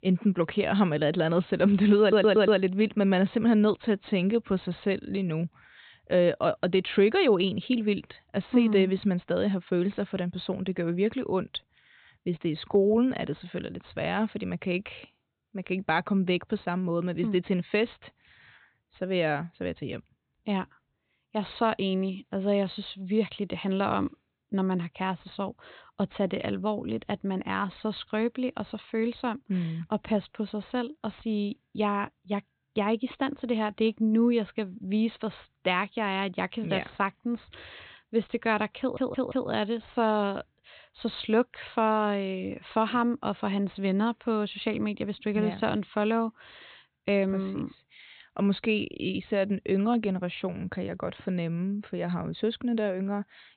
enten blokere ham eller et eller andet, selvom det lyder lidt vildt, men man er simpelthen nødt til at tænke på sig selv lige nu. Øh, og, og det trigger jo en helt vildt at se mm-hmm. det, hvis man stadig har følelser for den person. Det gør jo virkelig ondt. Hvis det er i skolen, er det selvfølgelig lidt sværere, fordi man kan ikke man kan ikke bare komme væk på samme måde, men hvis det er til en fest, så vil jeg så vil jeg tage hjem. Ja, jeg er så enig. Altså, jeg synes virkelig, det handler om, når man har kærestesorg, at tage det alvorligt, at man er så skrøbelig og så følsom og mm. passe på sig selv og sige, jeg jeg jeg er ikke i stand til det her. Det er ikke nu, jeg skal vise hvor stærk jeg er, at jeg kan da sagtens. Ja. Hvis det gør dig ked af det, så så sluk for, for, ham og for hans venner på sociale medier, hvis du ikke har unfollow. Ja. Um, og måske især den yngre generation kan jeg godt fornemme, for jeg har jo søskende, der er yngre.